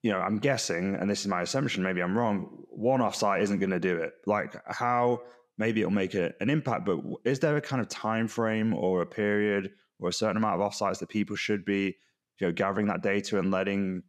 You know, I'm guessing, and this is my assumption. Maybe I'm wrong. One offsite isn't going to do it. Like, how maybe it'll make it an impact, but is there a kind of time frame or a period or a certain amount of offsites that people should be, you know, gathering that data and letting,